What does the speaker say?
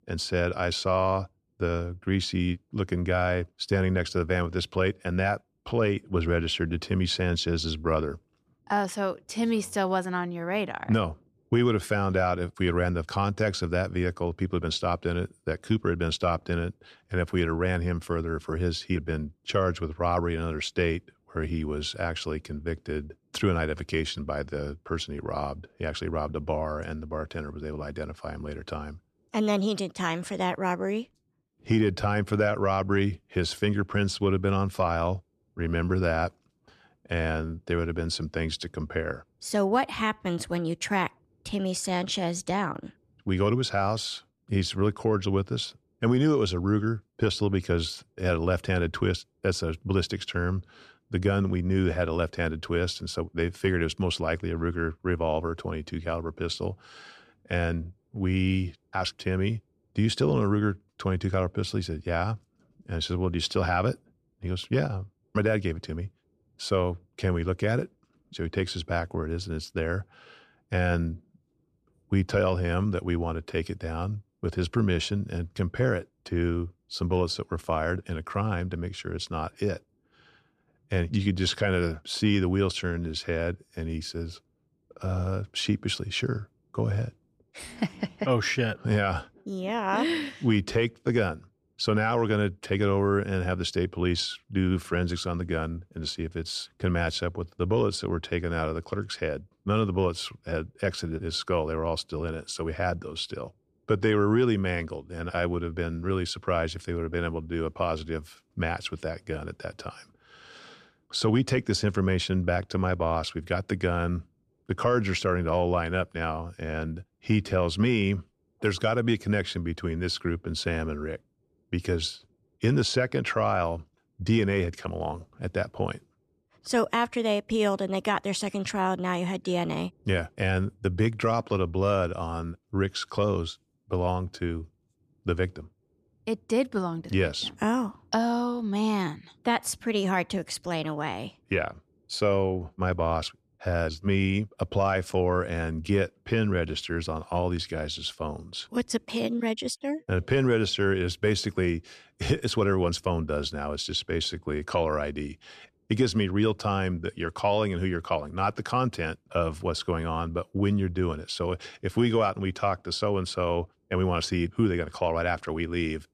and said, I saw the greasy looking guy standing next to the van with this plate, and that plate was registered to Timmy Sanchez's brother. Oh, uh, so Timmy still wasn't on your radar? No. We would have found out if we had ran the context of that vehicle, people had been stopped in it, that Cooper had been stopped in it, and if we had ran him further for his, he had been charged with robbery in another state where he was actually convicted through an identification by the person he robbed. He actually robbed a bar and the bartender was able to identify him later time. And then he did time for that robbery? He did time for that robbery. His fingerprints would have been on file. Remember that. And there would have been some things to compare. So what happens when you track Timmy Sanchez down? We go to his house. He's really cordial with us. And we knew it was a Ruger pistol because it had a left-handed twist. That's a ballistics term. The gun we knew had a left handed twist. And so they figured it was most likely a Ruger revolver, 22 caliber pistol. And we asked Timmy, Do you still own a Ruger 22 caliber pistol? He said, Yeah. And I said, Well, do you still have it? He goes, Yeah. My dad gave it to me. So can we look at it? So he takes us back where it is and it's there. And we tell him that we want to take it down with his permission and compare it to some bullets that were fired in a crime to make sure it's not it. And you could just kind of see the wheels turn his head. And he says, uh, sheepishly, sure, go ahead. oh, shit. Yeah. Yeah. We take the gun. So now we're going to take it over and have the state police do forensics on the gun and to see if it's can match up with the bullets that were taken out of the clerk's head. None of the bullets had exited his skull. They were all still in it. So we had those still, but they were really mangled. And I would have been really surprised if they would have been able to do a positive match with that gun at that time. So we take this information back to my boss. We've got the gun. The cards are starting to all line up now. And he tells me there's got to be a connection between this group and Sam and Rick because in the second trial, DNA had come along at that point. So after they appealed and they got their second trial, now you had DNA. Yeah. And the big droplet of blood on Rick's clothes belonged to the victim it did belong to them yes account. oh oh man that's pretty hard to explain away yeah so my boss has me apply for and get pin registers on all these guys' phones what's a pin register and a pin register is basically it's what everyone's phone does now it's just basically a caller id it gives me real time that you're calling and who you're calling not the content of what's going on but when you're doing it so if we go out and we talk to so and so and we want to see who they're going to call right after we leave